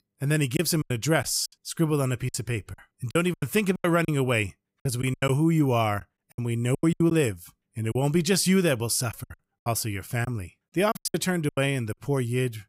And then he gives him an address, scribbled on a piece of paper. And don't even think about running away, because we know who you are, and we know where you live. And it won't be just you that will suffer, also your family. The officer turned away, and the poor Yid